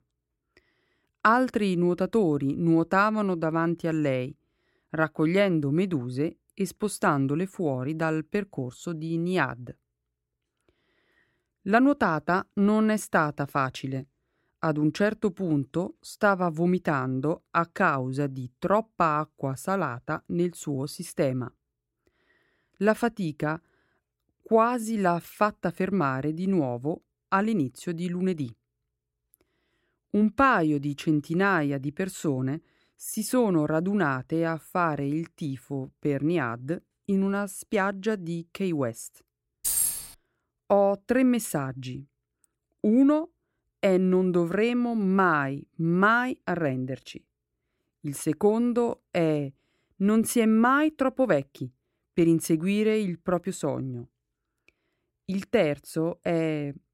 Altri nuotatori nuotavano davanti a lei, raccogliendo meduse e spostandole fuori dal percorso di Niad. La nuotata non è stata facile. Ad un certo punto stava vomitando a causa di troppa acqua salata nel suo sistema. La fatica quasi l'ha fatta fermare di nuovo all'inizio di lunedì. Un paio di centinaia di persone si sono radunate a fare il tifo per Niad in una spiaggia di Key West. Ho tre messaggi. Uno è non dovremo mai, mai arrenderci. Il secondo è non si è mai troppo vecchi per inseguire il proprio sogno. Il terzo è